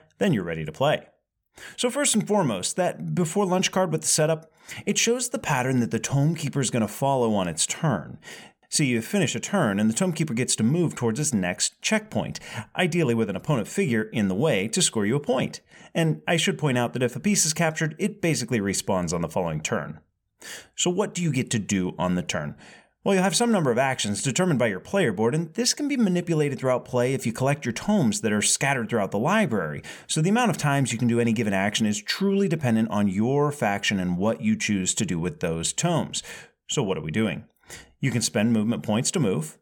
Then you're ready to play. So first and foremost, that before lunch card with the setup, it shows the pattern that the tome keeper is going to follow on its turn. So you finish a turn and the tome keeper gets to move towards its next checkpoint, ideally with an opponent figure in the way to score you a point. And I should point out that if a piece is captured, it basically respawns on the following turn. So what do you get to do on the turn? well you'll have some number of actions determined by your player board and this can be manipulated throughout play if you collect your tomes that are scattered throughout the library so the amount of times you can do any given action is truly dependent on your faction and what you choose to do with those tomes so what are we doing you can spend movement points to move